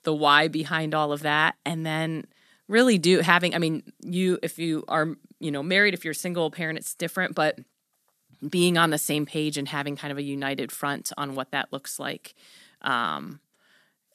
the why behind all of that and then really do having i mean you if you are you know married if you're a single parent it's different but being on the same page and having kind of a united front on what that looks like um,